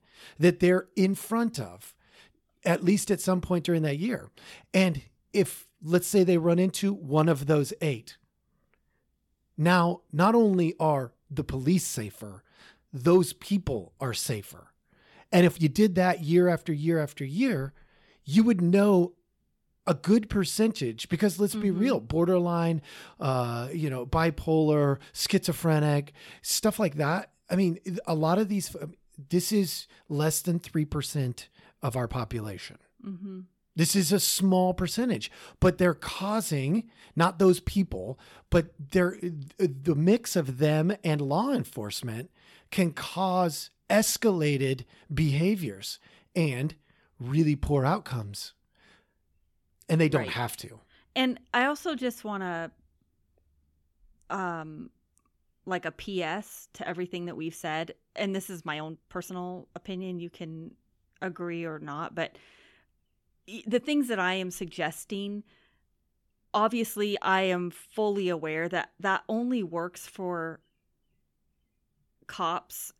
that they're in front of at least at some point during that year and if let's say they run into one of those eight now not only are the police safer those people are safer and if you did that year after year after year you would know a good percentage, because let's mm-hmm. be real, borderline, uh, you know, bipolar, schizophrenic, stuff like that. I mean, a lot of these, this is less than 3% of our population. Mm-hmm. This is a small percentage, but they're causing, not those people, but they're, the mix of them and law enforcement can cause escalated behaviors and really poor outcomes and they don't right. have to. and i also just want to, um, like a ps to everything that we've said. and this is my own personal opinion. you can agree or not, but the things that i am suggesting, obviously i am fully aware that that only works for cops